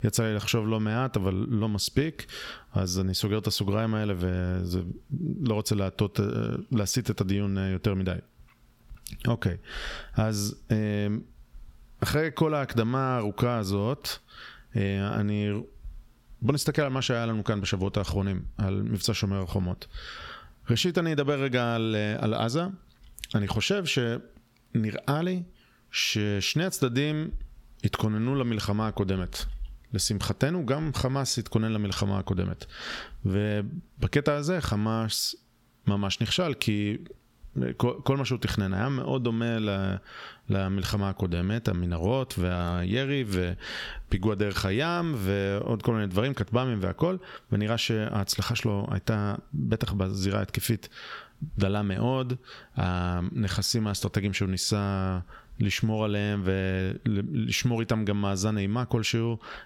יצא לי לחשוב לא מעט, אבל לא מספיק. אז אני סוגר את הסוגריים האלה, ולא רוצה להסיט אה, את הדיון אה, יותר מדי. אוקיי, אז... אה, אחרי כל ההקדמה הארוכה הזאת, אני... בואו נסתכל על מה שהיה לנו כאן בשבועות האחרונים, על מבצע שומר החומות. ראשית, אני אדבר רגע על... על עזה. אני חושב שנראה לי ששני הצדדים התכוננו למלחמה הקודמת. לשמחתנו, גם חמאס התכונן למלחמה הקודמת. ובקטע הזה חמאס ממש נכשל, כי כל מה שהוא תכנן היה מאוד דומה ל... למלחמה הקודמת, המנהרות והירי ופיגוע דרך הים ועוד כל מיני דברים, כטב"מים והכול, ונראה שההצלחה שלו הייתה, בטח בזירה ההתקפית, דלה מאוד. הנכסים האסטרטגיים שהוא ניסה לשמור עליהם ולשמור איתם גם מאזן נעימה כלשהו,